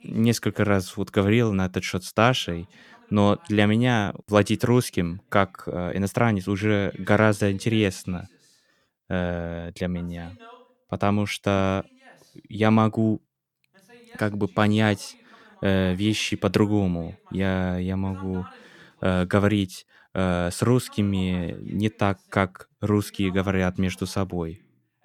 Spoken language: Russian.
несколько раз вот говорил на этот счет с Ташей, но для меня владеть русским как э, иностранец уже гораздо интересно э, для меня, потому что я могу как бы понять э, вещи по-другому. Я, я могу э, говорить э, с русскими не так, как русские говорят между собой.